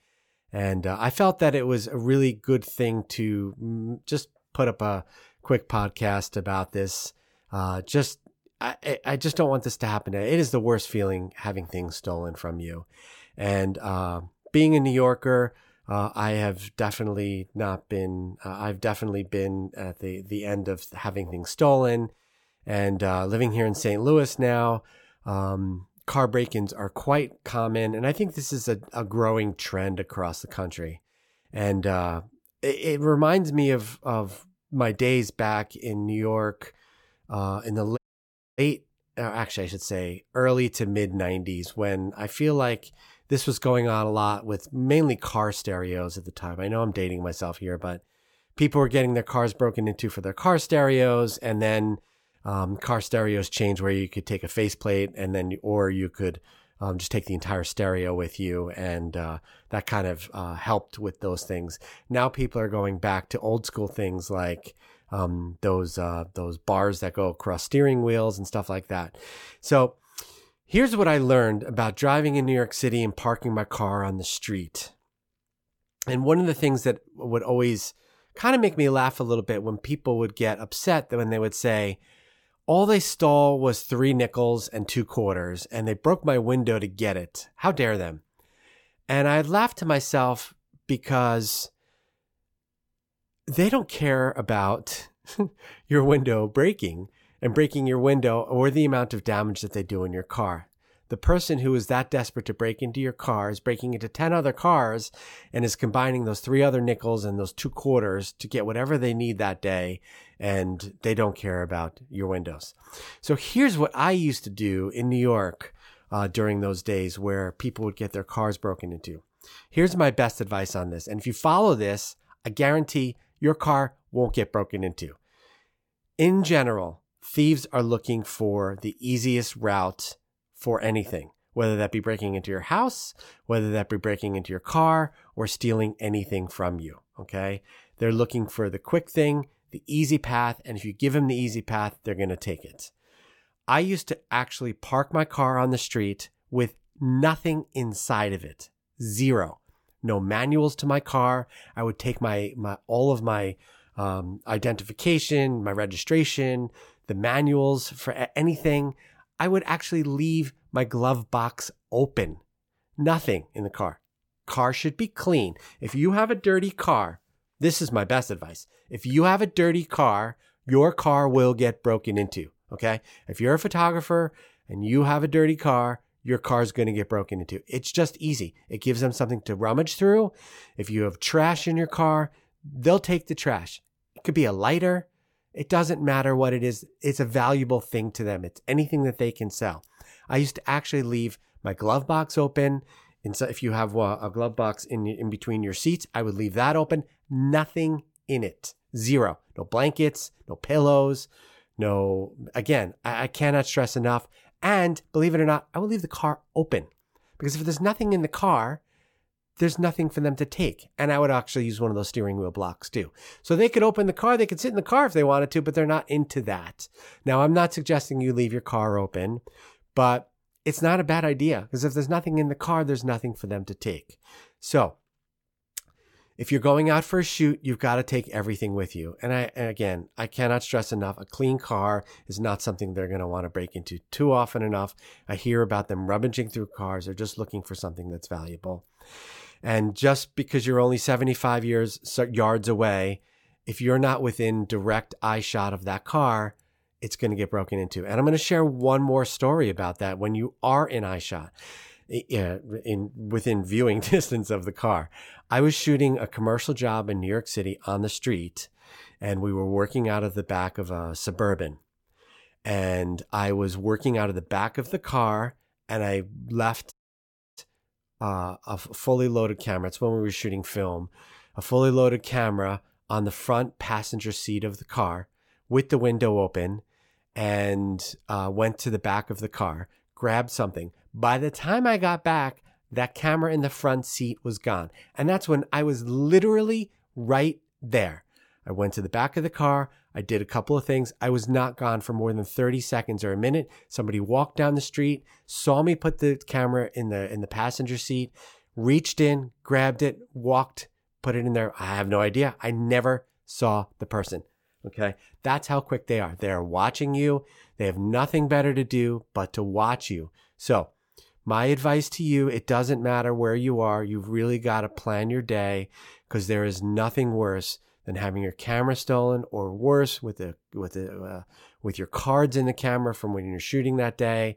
And uh, I felt that it was a really good thing to just put up a quick podcast about this. Uh, just, I, I just don't want this to happen. It is the worst feeling having things stolen from you. And, uh, being a New Yorker, uh, I have definitely not been. Uh, I've definitely been at the, the end of having things stolen, and uh, living here in St. Louis now, um, car break-ins are quite common, and I think this is a, a growing trend across the country. And uh, it, it reminds me of of my days back in New York uh, in the late, or actually, I should say, early to mid '90s, when I feel like. This was going on a lot with mainly car stereos at the time. I know I'm dating myself here, but people were getting their cars broken into for their car stereos, and then um, car stereos changed where you could take a faceplate, and then or you could um, just take the entire stereo with you, and uh, that kind of uh, helped with those things. Now people are going back to old school things like um, those uh, those bars that go across steering wheels and stuff like that. So. Here's what I learned about driving in New York City and parking my car on the street. And one of the things that would always kind of make me laugh a little bit when people would get upset that when they would say, "All they stole was three nickels and two quarters, and they broke my window to get it." How dare them! And I'd laugh to myself because they don't care about your window breaking and breaking your window or the amount of damage that they do in your car the person who is that desperate to break into your car is breaking into 10 other cars and is combining those three other nickels and those two quarters to get whatever they need that day and they don't care about your windows so here's what i used to do in new york uh, during those days where people would get their cars broken into here's my best advice on this and if you follow this i guarantee your car won't get broken into in general Thieves are looking for the easiest route for anything, whether that be breaking into your house, whether that be breaking into your car, or stealing anything from you. Okay, they're looking for the quick thing, the easy path, and if you give them the easy path, they're gonna take it. I used to actually park my car on the street with nothing inside of it, zero, no manuals to my car. I would take my my all of my um, identification, my registration. The manuals for anything. I would actually leave my glove box open. Nothing in the car. Car should be clean. If you have a dirty car, this is my best advice. If you have a dirty car, your car will get broken into. Okay. If you're a photographer and you have a dirty car, your car is going to get broken into. It's just easy. It gives them something to rummage through. If you have trash in your car, they'll take the trash. It could be a lighter. It doesn't matter what it is. It's a valuable thing to them. It's anything that they can sell. I used to actually leave my glove box open. And so If you have a glove box in, in between your seats, I would leave that open. Nothing in it. Zero. No blankets. No pillows. No. Again, I cannot stress enough. And believe it or not, I will leave the car open because if there's nothing in the car. There's nothing for them to take. And I would actually use one of those steering wheel blocks too. So they could open the car, they could sit in the car if they wanted to, but they're not into that. Now, I'm not suggesting you leave your car open, but it's not a bad idea because if there's nothing in the car, there's nothing for them to take. So if you're going out for a shoot, you've got to take everything with you. And I, and again, I cannot stress enough, a clean car is not something they're going to want to break into too often enough. I hear about them rummaging through cars or just looking for something that's valuable and just because you're only 75 years so yards away if you're not within direct eye shot of that car it's going to get broken into and i'm going to share one more story about that when you are in eye shot in, in within viewing distance of the car i was shooting a commercial job in new york city on the street and we were working out of the back of a suburban and i was working out of the back of the car and i left uh, a fully loaded camera. It's when we were shooting film. A fully loaded camera on the front passenger seat of the car with the window open and uh, went to the back of the car, grabbed something. By the time I got back, that camera in the front seat was gone. And that's when I was literally right there. I went to the back of the car. I did a couple of things. I was not gone for more than 30 seconds or a minute. Somebody walked down the street, saw me put the camera in the, in the passenger seat, reached in, grabbed it, walked, put it in there. I have no idea. I never saw the person. Okay. That's how quick they are. They're watching you. They have nothing better to do, but to watch you. So my advice to you, it doesn't matter where you are. You've really got to plan your day because there is nothing worse. Than having your camera stolen, or worse, with the with the uh, with your cards in the camera from when you're shooting that day,